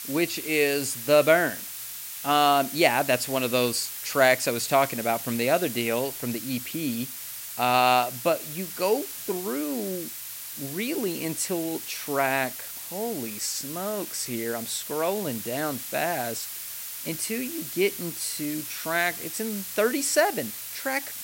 which is The Burn. Um, yeah, that's one of those tracks I was talking about from the other deal, from the EP. Uh, but you go through really until track, holy smokes, here, I'm scrolling down fast. Until you get into track, it's in 37. Track